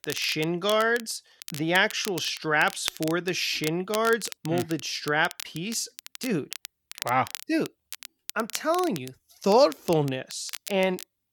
the shin guards, the actual straps for the shin guards, molded mm. strap piece, dude. Wow, dude, I'm telling you, thoughtfulness and